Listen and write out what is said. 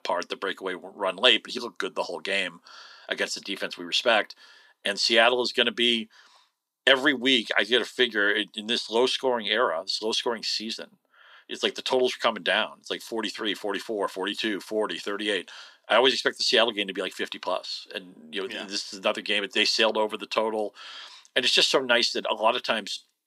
part the breakaway won't run late, but he looked good the whole game against the defense we respect. And Seattle is going to be every week. I get a figure in this low scoring era, this low scoring season it's like the totals are coming down it's like 43 44 42 40 38 i always expect the seattle game to be like 50 plus and you know yeah. this is another game that they sailed over the total and it's just so nice that a lot of times